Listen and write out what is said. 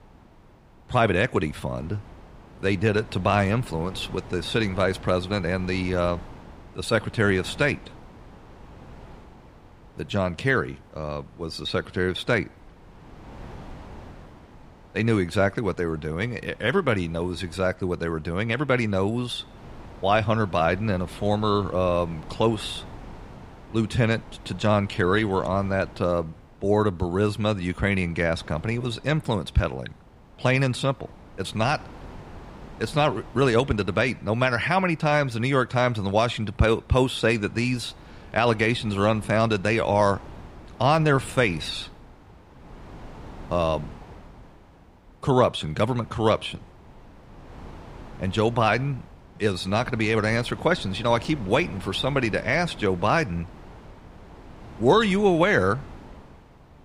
private equity fund, they did it to buy influence with the sitting vice president and the uh, the Secretary of State. That John Kerry uh, was the Secretary of State. They knew exactly what they were doing. Everybody knows exactly what they were doing. Everybody knows why Hunter Biden and a former um, close. Lieutenant to John Kerry were on that uh, board of barisma, the Ukrainian gas company. It was influence peddling, plain and simple. It's not, it's not re- really open to debate. No matter how many times the New York Times and the Washington Post say that these allegations are unfounded, they are, on their face, um, corruption, government corruption. And Joe Biden is not going to be able to answer questions. You know, I keep waiting for somebody to ask Joe Biden. Were you aware,